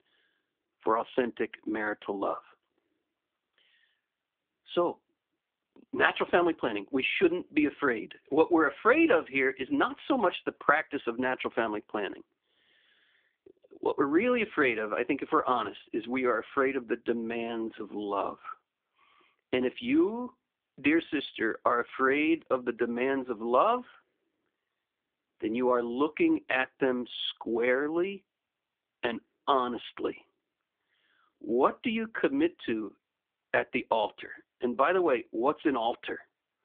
for authentic marital love. So, natural family planning, we shouldn't be afraid. What we're afraid of here is not so much the practice of natural family planning. What we're really afraid of, I think, if we're honest, is we are afraid of the demands of love. And if you dear sister, are afraid of the demands of love? then you are looking at them squarely and honestly. what do you commit to at the altar? and by the way, what's an altar?